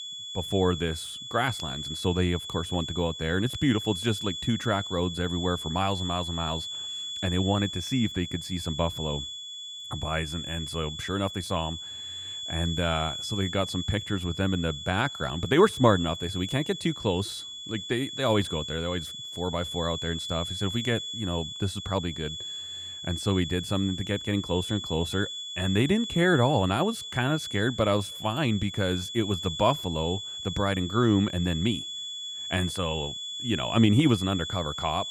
before this grasslands. And so they, of course, want to go out there, and it's beautiful. It's just like two track roads everywhere for miles and miles and miles. And they wanted to see if they could see some buffalo. A bison and so sure enough they saw him and uh so they got some pictures with them in the background but they were smart enough they said we can't get too close like they they always go out there they're always four by four out there and stuff he said if we get you know this is probably good and so we did something to get getting closer and closer and they didn't care at all and i was kind of scared but i was fine because it was the buffalo the bride and groom and then me and so you know i mean he was an undercover cop